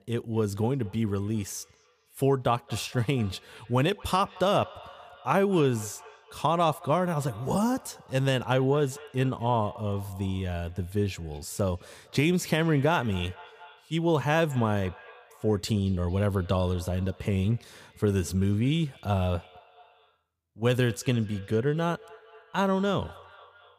it was going to be released for Doctor Strange when it popped up i was caught off guard i was like what and then i was in awe of the uh the visuals so james cameron got me he will have my 14 or whatever dollars i end up paying for this movie uh whether it's gonna be good or not i don't know